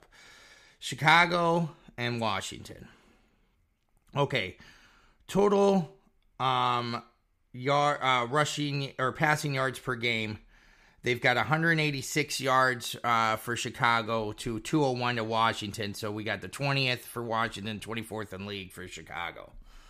Chicago and Washington. Okay. Total um Yard uh, rushing or passing yards per game. They've got 186 yards uh, for Chicago to 201 to Washington. So we got the 20th for Washington, 24th in league for Chicago.